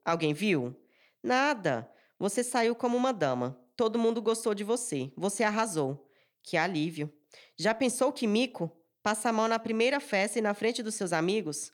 Alguém viu? Nada! Você saiu como uma dama. Todo mundo gostou de você. Você arrasou. Que alívio! Já pensou que mico? Passa mal na primeira festa e na frente dos seus amigos?